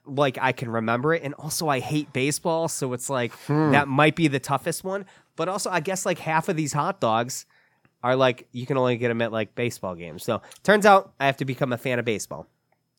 like i can remember it and also i hate baseball so it's like hmm. that might be the toughest one but also i guess like half of these hot dogs are like you can only get them at like baseball games so turns out i have to become a fan of baseball